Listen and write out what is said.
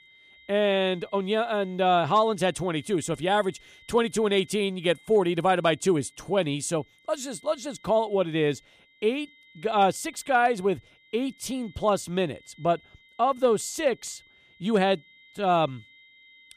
and Onye and uh, holland's had 22 so if you average 22 and 18 you get 40 divided by 2 is 20 so let's just let's just call it what it is eight uh, six guys with 18 plus minutes but of those six you had um,